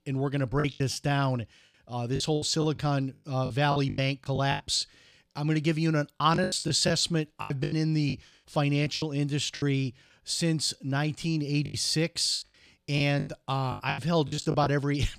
and we're going to break this down. Uh, this whole Silicon uh, Valley bank collapse. I'm going to give you an, an honest assessment. I've been in the financial industry since 1986, and uh, I've held just about every